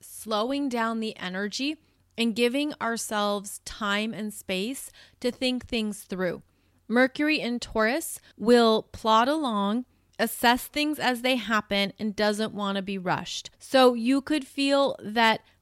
slowing down the energy. And giving ourselves time and space to think things through. Mercury in Taurus will plod along, assess things as they happen, and doesn't wanna be rushed. So you could feel that